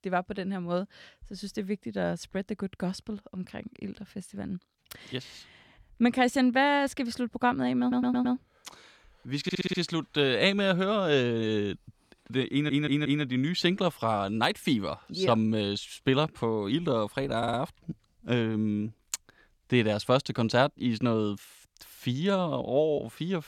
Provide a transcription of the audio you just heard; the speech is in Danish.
det var på den her måde. Så jeg synes det er vigtigt at spread the good gospel omkring Ilderfestivalen. Festivalen. Yes. Men Christian, hvad skal vi slutte programmet af med? Vi skal slutte af med at høre øh, det er en af de nye singler fra Night Fever, yeah. som øh, spiller på Ilder Fredag aften. Øh, det er deres første koncert i sådan noget. F- Fire år,